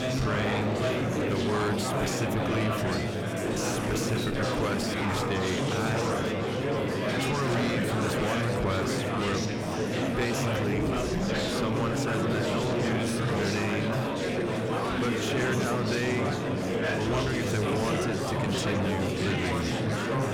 praying the word specifically for specific requests each day. I just want to read from this one request where basically someone says, and I won't use their name, but shared how they were wondering if they wanted to continue living.